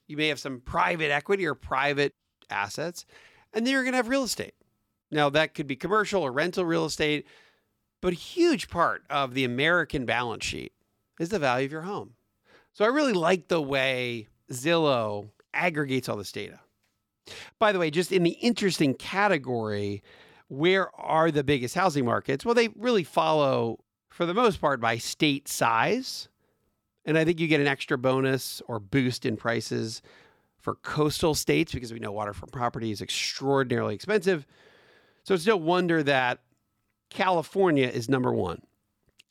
you may have some private equity or private assets, and then you're going to have real estate. Now, that could be commercial or rental real estate, but a huge part of the American balance sheet is the value of your home. So I really like the way Zillow aggregates all this data. By the way, just in the interesting category, where are the biggest housing markets? Well, they really follow, for the most part, by state size and i think you get an extra bonus or boost in prices for coastal states because we know water for property is extraordinarily expensive so it's no wonder that california is number 1